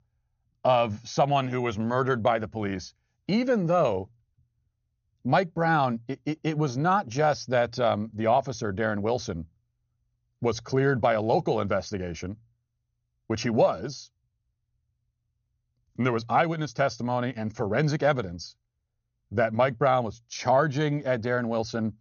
Of someone who was murdered by the police, even though Mike Brown, it, it, it was not just that um, the officer Darren Wilson was cleared by a local investigation, which he was. And there was eyewitness testimony and forensic evidence that Mike Brown was charging at Darren Wilson